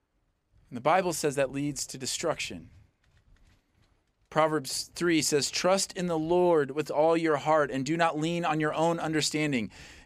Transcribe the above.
And the Bible says that leads to destruction. Proverbs 3 says, Trust in the Lord with all your heart and do not lean on your own understanding.